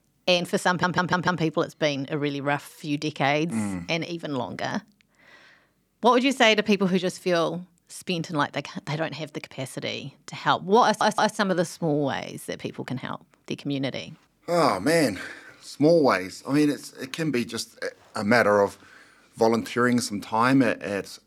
And for some people, it's been a really rough few decades mm. and even longer. What would you say to people who just feel spent and like they, can't, they don't have the capacity to help? What are some of the small ways that people can help their community? Oh, man, small ways. I mean, it's it can be just a, a matter of volunteering some time at. at